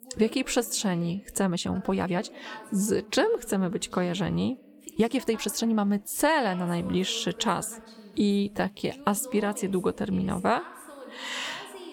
w jakiej przestrzeni chcemy się pojawiać, z czym chcemy być kojarzeni, jakie w tej przestrzeni mamy cele na najbliższy czas. I takie aspiracje długoterminowe.